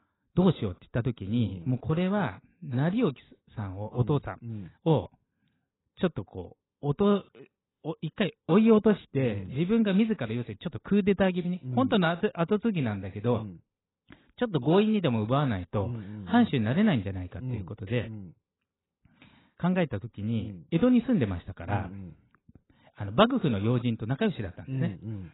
どうしようって言った時に、うん、もに、これは成きさんを、お父さんをちょっとこう、うん、おとお一回追い落として、うん、自分が自ら要するにちょっとクーデター気味に、うん、本当の後,後継ぎなんだけど、うん、ちょっと強引にでも奪わないと、うんうんうん、藩主になれないんじゃないかということで、うんうん、考えた時に、江戸に住んでましたから、うんうん、あの幕府の要人と仲良しだったんですね。うんうん